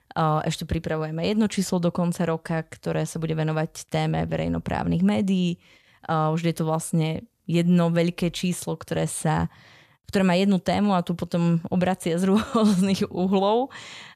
Ešte pripravujeme jedno číslo do konca roka, ktoré sa bude venovať téme verejnoprávnych médií. Vždy je to vlastne jedno veľké číslo, ktoré, sa, ktoré má jednu tému a tu potom obracia z rôznych uhlov.